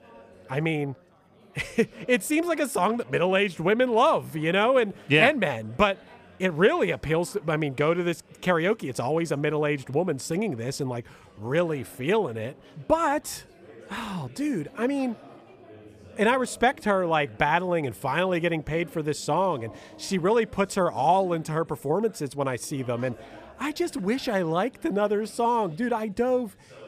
I mean, it seems like a song that middle-aged women love, you know? And yeah. and men, but it really appeals to I mean go to this karaoke it's always a middle-aged woman singing this and like really feeling it but oh dude I mean and I respect her like battling and finally getting paid for this song and she really puts her all into her performances when I see them and I just wish I liked another song dude I dove